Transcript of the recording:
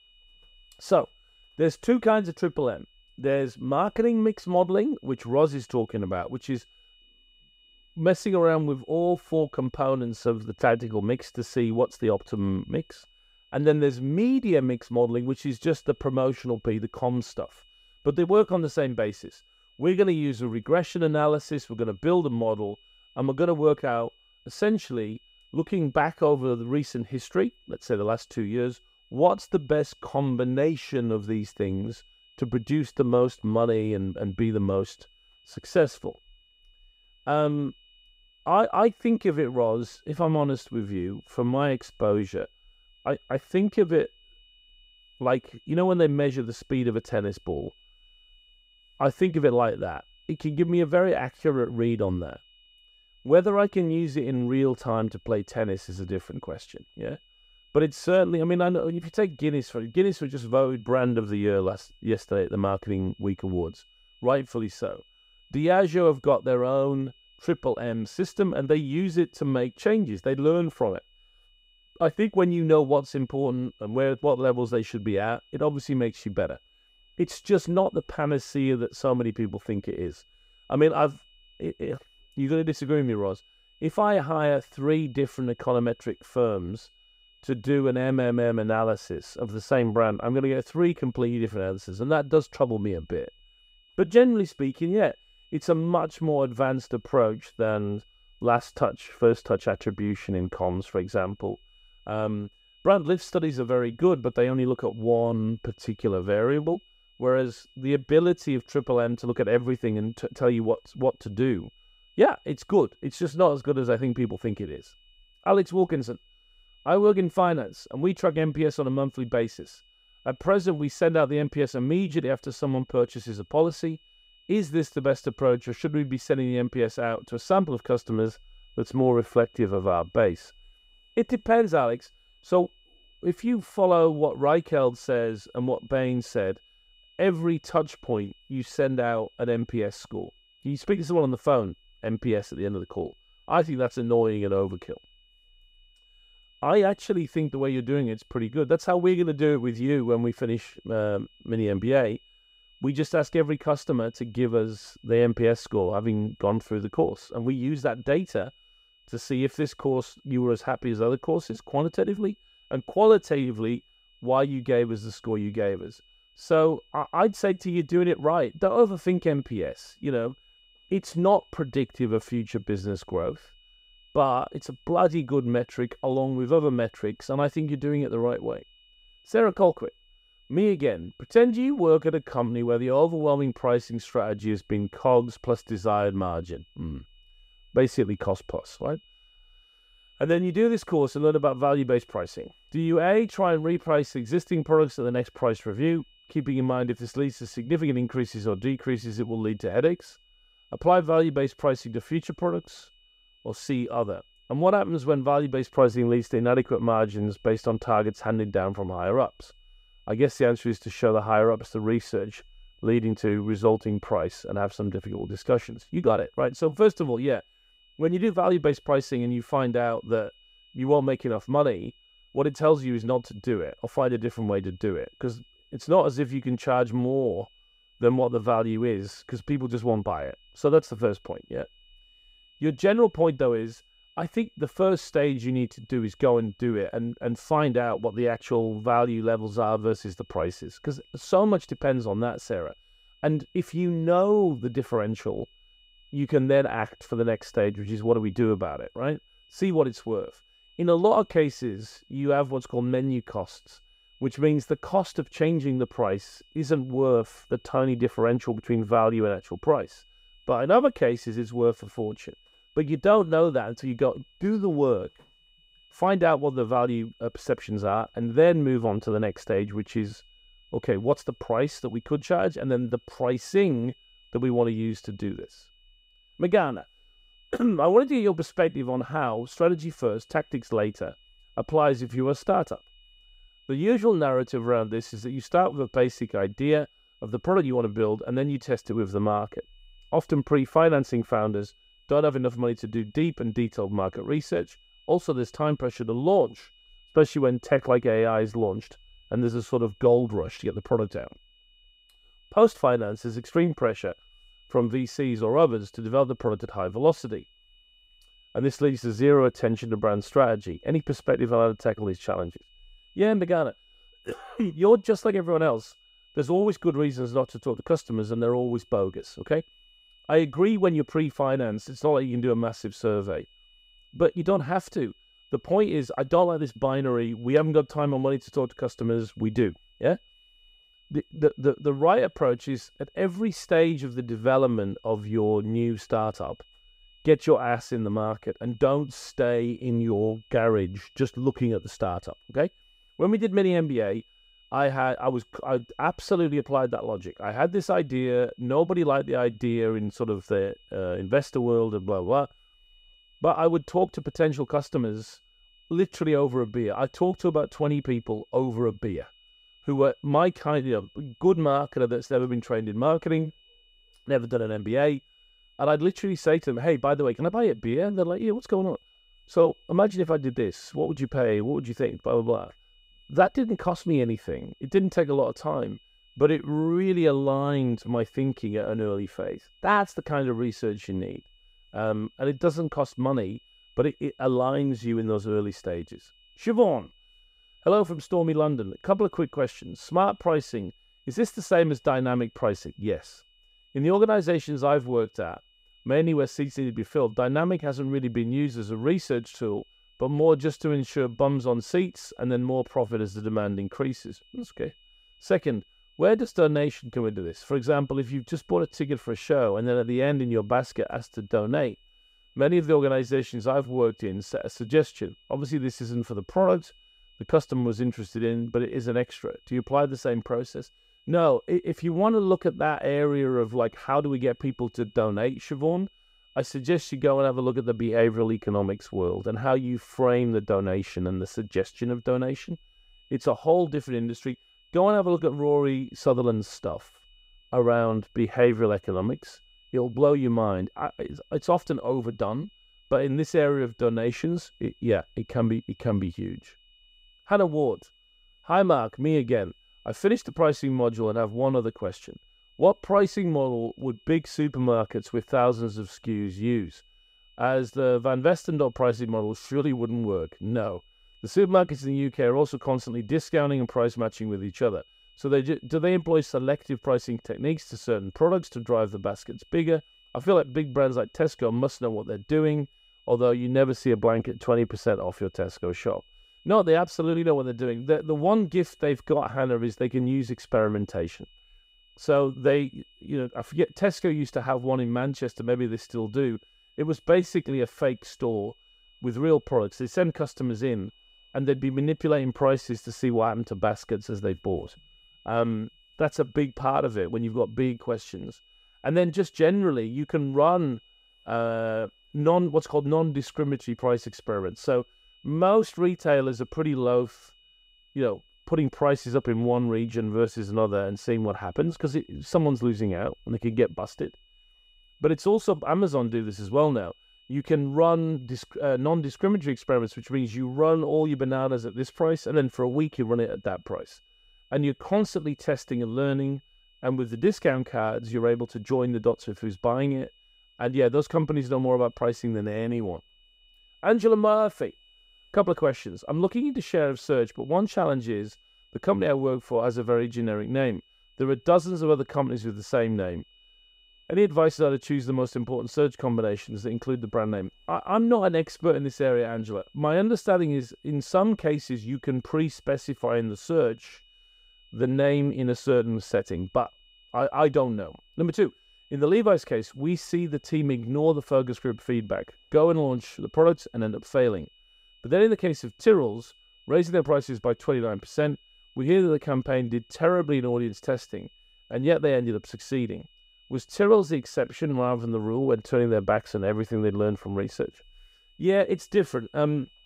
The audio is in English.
So, there's two kinds of triple M. There's marketing mix modelling, which Ros is talking about, which is messing around with all four components of the tactical mix to see what's the optimum mix. And then there's media mix modeling, which is just the promotional P, the com stuff. But they work on the same basis. We're going to use a regression analysis, we're going to build a model, and we're going to work out essentially, looking back over the recent history, let's say the last two years, what's the best combination of these things to produce the most money and, and be the most successful. Um... I, I think of it Roz, if I'm honest with you for my exposure I, I think of it like you know when they measure the speed of a tennis ball I think of it like that it can give me a very accurate read on that whether I can use it in real time to play tennis is a different question yeah but it's certainly I mean I know if you take Guinness for Guinness was just voted brand of the year last yesterday at the marketing week awards rightfully so Diageo have got their own triple m system and they use it to make changes they learn from it i think when you know what's important and where what levels they should be at it obviously makes you better it's just not the panacea that so many people think it is i mean i've it, it, you're going to disagree with me roz if i hire three different econometric firms to do an mmm analysis of the same brand i'm going to get three completely different answers and that does trouble me a bit but generally speaking yet yeah, it's a much more advanced approach than last touch, first touch attribution in comms, for example. Um, Brand lift studies are very good, but they only look at one particular variable. Whereas the ability of Triple M to look at everything and t- tell you what, what to do, yeah, it's good. It's just not as good as I think people think it is. Alex Wilkinson, I work in finance and we track NPS on a monthly basis. At present, we send out the NPS immediately after someone purchases a policy. Is this the best approach, or should we be sending the NPS out to a sample of customers that's more reflective of our base? It depends, Alex. So, if you follow what Reicheld says and what Bain said, every touch point you send out an NPS score. You speak to someone on the phone, NPS at the end of the call. I think that's annoying and overkill. I actually think the way you're doing it is pretty good. That's how we're going to do it with you when we finish um, Mini MBA. We just ask every customer to give us the MPS score, having gone through the course. And we use that data to see if this course, you were as happy as other courses, quantitatively and qualitatively, why you gave us the score you gave us. So I'd say to you, doing it right, don't overthink MPS. You know, it's not predictive of future business growth, but it's a bloody good metric along with other metrics. And I think you're doing it the right way. Sarah Colquitt. Me again, pretend you work at a company where the overwhelming pricing strategy has been cogs plus desired margin. Mm. Basically, cost plus, right? And then you do this course and learn about value based pricing. Do you A, try and reprice existing products at the next price review? Keeping in mind if this leads to significant increases or decreases, it will lead to headaches. Apply value based pricing to future products or C, other. And what happens when value based pricing leads to inadequate margins based on targets handed down from higher ups? I guess the answer is to show the higher ups the research leading to resulting price and have some difficult discussions. You got it. Right. So, first of all, yeah, when you do value based pricing and you find out that you won't make enough money, what it tells you is not to do it or find a different way to do it. Because it's not as if you can charge more than what the value is because people just won't buy it. So, that's the first point. Yeah. Your general point, though, is. I think the first stage you need to do is go and do it and, and find out what the actual value levels are versus the prices. Because so much depends on that, Sarah. And if you know the differential, you can then act for the next stage, which is what do we do about it, right? See what it's worth. In a lot of cases, you have what's called menu costs, which means the cost of changing the price isn't worth the tiny differential between value and actual price. But in other cases, it's worth a fortune. But you don't know that until you go do the work, find out what the value perceptions are, and then move on to the next stage, which is okay, what's the price that we could charge, and then the pricing that we want to use to do this. Megana, I wanted to get your perspective on how strategy first, tactics later, applies if you are a startup. The usual narrative around this is that you start with a basic idea of the product you want to build, and then you test it with the market. Often pre financing founders. Don't have enough money to do deep and detailed market research. Also, there's time pressure to launch, especially when tech like AI is launched, and there's a sort of gold rush to get the product out. Post finance is extreme pressure from VCs or others to develop the product at high velocity, and this leads to zero attention to brand strategy. Any perspective on how to tackle these challenges? Yeah, and began it you're just like everyone else. There's always good reasons not to talk to customers, and they're always bogus. Okay. I agree when you're pre-financed, it's not like you can do a massive survey. But you don't have to. The point is, I don't like this binary. We haven't got time or money to talk to customers. We do. Yeah. The, the the the right approach is at every stage of the development of your new startup, get your ass in the market and don't stay in your garage just looking at the startup. Okay. When we did mini MBA, I had, I was, I absolutely applied that logic. I had this idea. Nobody liked the idea in sort of the uh, investor world and blah blah. But I would talk to potential customers, literally over a beer. I talked to about twenty people over a beer, who were my kind, of know, good marketer that's never been trained in marketing, never done an MBA, and I'd literally say to them, "Hey, by the way, can I buy a beer?" And they're like, "Yeah, what's going on?" So imagine if I did this. What would you pay? What would you think? Blah blah blah that didn't cost me anything. It didn't take a lot of time, but it really aligned my thinking at an early phase. That's the kind of research you need. Um, and it doesn't cost money, but it, it aligns you in those early stages. Siobhan, hello from Stormy, London. A couple of quick questions. Smart pricing. Is this the same as dynamic pricing? Yes. In the organizations I've worked at, mainly where seats need to be filled, dynamic hasn't really been used as a research tool but more just to ensure bums on seats and then more profit as the demand increases. That's okay. Second, where does donation come into this? For example, if you've just bought a ticket for a show and then at the end in your basket asked to donate, many of the organizations I've worked in set a suggestion. Obviously, this isn't for the product, the customer was interested in, but it is an extra. Do you apply the same process? No, if you want to look at that area of like, how do we get people to donate, Siobhan? I suggest you go and have a look at the behavioural economics world and how you frame the donation and the suggestion of donation. It's a whole different industry. Go and have a look at Rory Sutherland's stuff around behavioural economics. It'll blow your mind. It's often overdone, but in this area of donations, it, yeah, it can be it can be huge. Hannah Ward, hi Mark, me again. I finished the pricing module and have one other question. What pricing model would big supermarkets with thousands of SKUs use? As the Van Vestendorf pricing model surely wouldn't work. No. The supermarkets in the UK are also constantly discounting and price matching with each other. So, they do, do they employ selective pricing techniques to certain products to drive the baskets bigger? I feel like big brands like Tesco must know what they're doing, although you never see a blanket 20% off your Tesco shop. No, they absolutely know what they're doing. The, the one gift they've got, Hannah, is they can use experimentation. So they, you know, I forget Tesco used to have one in Manchester. Maybe they still do. It was basically a fake store with real products. They send customers in, and they'd be manipulating prices to see what happened to baskets as they bought. Um, that's a big part of it when you've got big questions. And then just generally, you can run uh, non, what's called non-discriminatory price experiments. So most retailers are pretty loath, you know. Putting prices up in one region versus another and seeing what happens because someone's losing out and they can get busted. But it's also Amazon do this as well now. You can run disc, uh, non discriminatory experiments, which means you run all your bananas at this price and then for a week you run it at that price. And you're constantly testing and learning. And with the discount cards, you're able to join the dots of who's buying it. And yeah, those companies know more about pricing than anyone. Angela Murphy. Couple of questions. I'm looking into share of search, but one challenge is the company I work for has a very generic name. There are dozens of other companies with the same name. Any advice on how to choose the most important search combinations that include the brand name? I, I'm not an expert in this area, Angela. My understanding is in some cases you can pre specify in the search the name in a certain setting, but I, I don't know. Number two, in the Levi's case, we see the team ignore the focus group feedback, go and launch the products and end up failing. But then, in the case of Tyrrell's, raising their prices by 29%, we hear that the campaign did terribly in audience testing, and yet they ended up succeeding. Was Tyrrell's the exception rather than the rule when turning their backs on everything they'd learned from research? Yeah, it's different. Um,